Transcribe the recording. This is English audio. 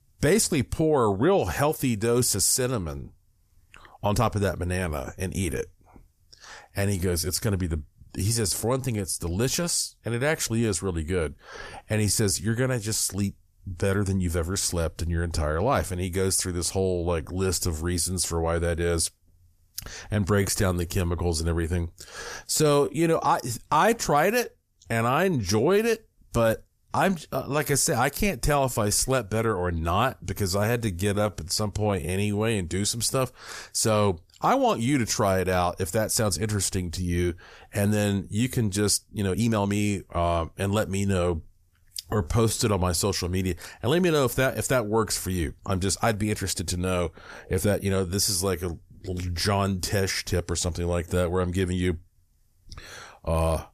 basically pour a real healthy dose of cinnamon on top of that banana and eat it. And he goes, it's going to be the, he says, for one thing, it's delicious and it actually is really good. And he says, you're going to just sleep better than you've ever slept in your entire life. And he goes through this whole like list of reasons for why that is and breaks down the chemicals and everything. So, you know, I, I tried it and I enjoyed it, but I'm, like I said, I can't tell if I slept better or not because I had to get up at some point anyway and do some stuff. So. I want you to try it out if that sounds interesting to you, and then you can just you know email me uh, and let me know, or post it on my social media and let me know if that if that works for you. I'm just I'd be interested to know if that you know this is like a little John Tesh tip or something like that where I'm giving you uh,